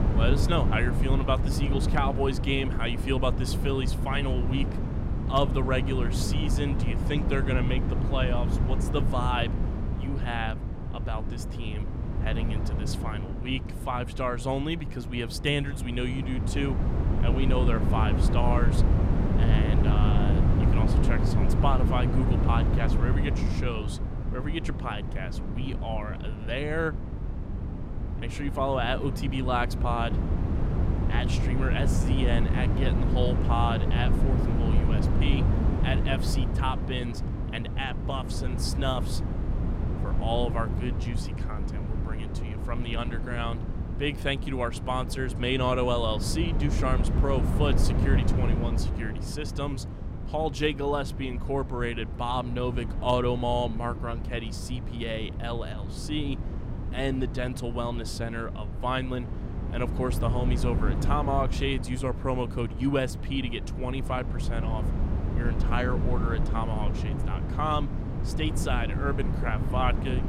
Let us know how you're feeling about this Eagles Cowboys game. How you feel about this Phillies final week of the regular season? Do you think they're gonna make the playoffs? What's the vibe you have about this team heading into this final week? Five stars only because we have standards. We know you do too, and we know there are five stars. And uh, you can also check us on Spotify, Google Podcasts, wherever you get your shows, wherever you get your podcasts. We are there. Make sure you follow at OTB Lax Pod, at Streamer SZN, at Getting the Whole Pod, at Fourth and Goal USP, at FC Top Bins, and at Buffs and Snuffs for all of our good juicy content we're bringing to you from the underground. Big thank you to our sponsors: Main Auto LLC, Ducharme's Pro Foot Security, Twenty One Security Systems, Paul J Gillespie Incorporated, Bob Novik Auto Mall, Mark Ronchetti CPA LLC. And the Dental Wellness Center of Vineland. And of course, the homies over at Tomahawk Shades. Use our promo code USP to get 25% off your entire order at TomahawkShades.com. Stateside Urban Craft Vodka.